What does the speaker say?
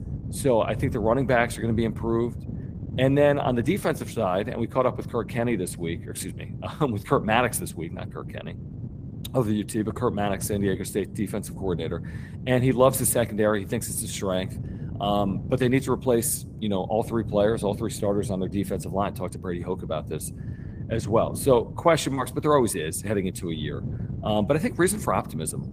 So I think the running backs are going to be improved. And then on the defensive side, and we caught up with Kurt Kenny this week, or excuse me, um, with Kurt Maddox this week, not Kurt Kenny of the UT, but Kurt Maddox, San Diego State defensive coordinator. And he loves his secondary. He thinks it's a strength. Um, but they need to replace, you know, all three players, all three starters on their defensive line. Talk to Brady Hoke about this. As well, so question marks, but there always is heading into a year. Um, but I think reason for optimism